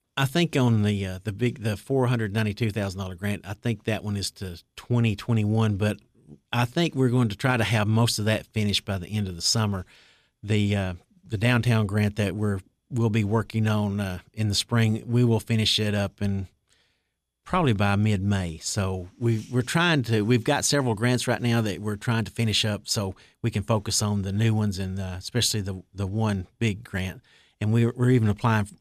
I think on the uh, the big the four hundred ninety two thousand dollar grant, I think that one is to twenty twenty one. But I think we're going to try to have most of that finished by the end of the summer. The uh, the downtown grant that we're We'll be working on uh, in the spring. We will finish it up in probably by mid May. So we we're trying to. We've got several grants right now that we're trying to finish up, so we can focus on the new ones and uh, especially the the one big grant. And we're we're even applying